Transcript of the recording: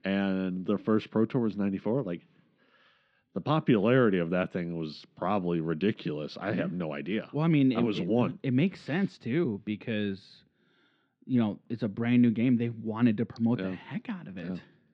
And their first pro tour was ninety four. Like the popularity of that thing was probably ridiculous. Mm-hmm. I have no idea. Well, I mean, I it was it, one. It makes sense too because, you know, it's a brand new game. They wanted to promote yeah. the heck out of it. Yeah.